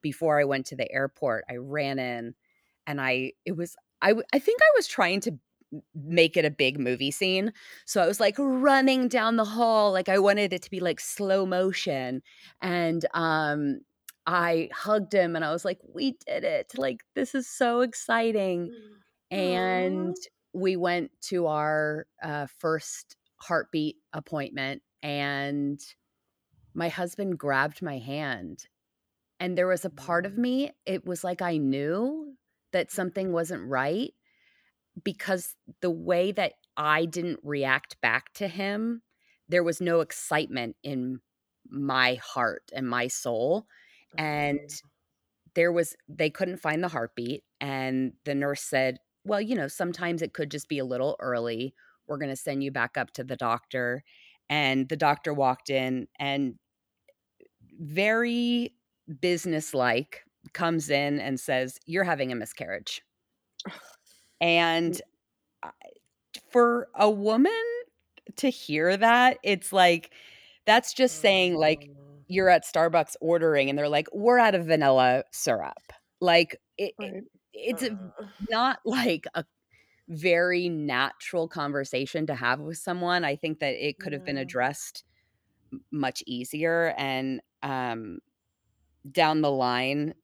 before i went to the airport i ran in and i it was I, I think i was trying to make it a big movie scene so i was like running down the hall like i wanted it to be like slow motion and um i hugged him and i was like we did it like this is so exciting Aww. and we went to our uh, first heartbeat appointment, and my husband grabbed my hand. And there was a part of me, it was like I knew that something wasn't right because the way that I didn't react back to him, there was no excitement in my heart and my soul. And there was, they couldn't find the heartbeat, and the nurse said, well, you know, sometimes it could just be a little early. We're going to send you back up to the doctor. And the doctor walked in and very businesslike comes in and says, "You're having a miscarriage." And for a woman to hear that, it's like that's just saying like you're at Starbucks ordering and they're like, "We're out of vanilla syrup." Like it, it it's uh, a, not like a very natural conversation to have with someone. I think that it could have yeah. been addressed much easier. And um, down the line